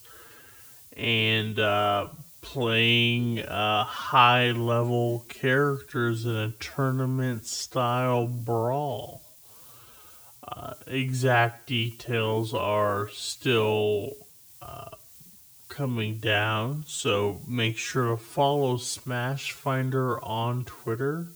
and uh, playing uh, high-level characters in a tournament-style brawl. Uh, exact details are still uh, coming down, so make sure to follow Smashfinder on Twitter.